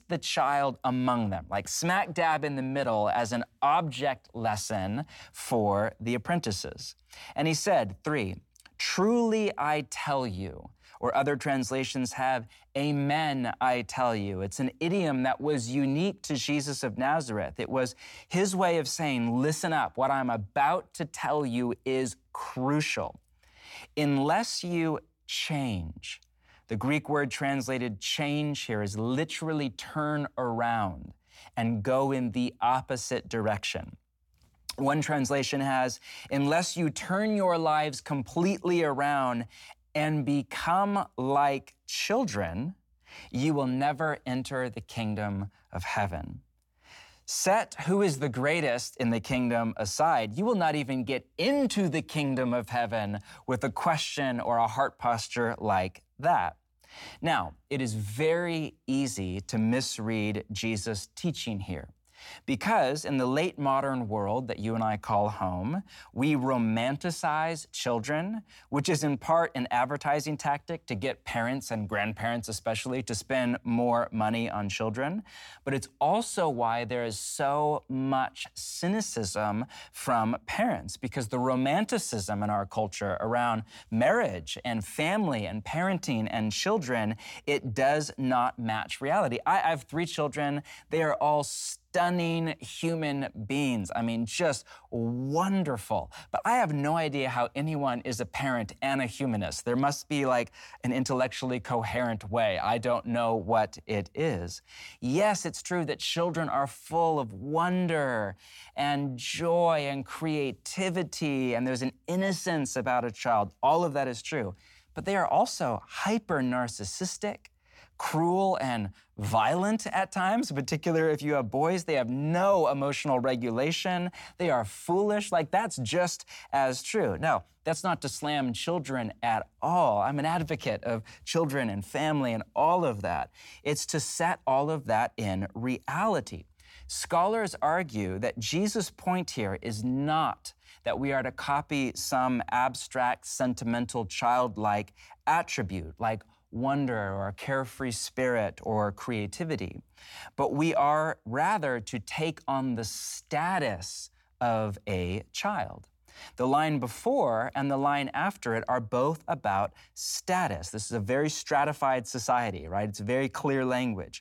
the child among them, like smack dab in the middle as an object lesson for the apprentices. And he said, 3, truly I tell you, or other translations have, Amen, I tell you. It's an idiom that was unique to Jesus of Nazareth. It was his way of saying, Listen up, what I'm about to tell you is crucial. Unless you change, the Greek word translated change here is literally turn around and go in the opposite direction. One translation has, Unless you turn your lives completely around. And become like children, you will never enter the kingdom of heaven. Set who is the greatest in the kingdom aside. You will not even get into the kingdom of heaven with a question or a heart posture like that. Now, it is very easy to misread Jesus' teaching here because in the late modern world that you and i call home we romanticize children which is in part an advertising tactic to get parents and grandparents especially to spend more money on children but it's also why there is so much cynicism from parents because the romanticism in our culture around marriage and family and parenting and children it does not match reality i, I have three children they are all st- Stunning human beings. I mean, just wonderful. But I have no idea how anyone is a parent and a humanist. There must be like an intellectually coherent way. I don't know what it is. Yes, it's true that children are full of wonder and joy and creativity, and there's an innocence about a child. All of that is true. But they are also hyper narcissistic cruel and violent at times particular, if you have boys they have no emotional regulation they are foolish like that's just as true now that's not to slam children at all i'm an advocate of children and family and all of that it's to set all of that in reality scholars argue that jesus point here is not that we are to copy some abstract sentimental childlike attribute like Wonder or a carefree spirit or creativity, but we are rather to take on the status of a child the line before and the line after it are both about status. this is a very stratified society, right? it's very clear language.